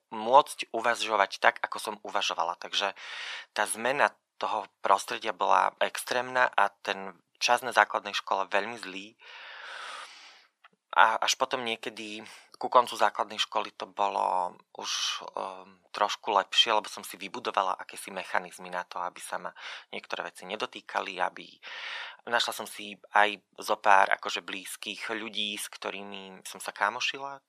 môcť uvažovať tak, ako som uvažovala. Takže tá zmena toho prostredia bola extrémna a ten čas na základnej škole veľmi zlý. A až potom niekedy ku koncu základnej školy to bolo už um, trošku lepšie, lebo som si vybudovala akési mechanizmy na to, aby sa ma niektoré veci nedotýkali, aby našla som si aj zo pár akože blízkych ľudí, s ktorými som sa kámošila.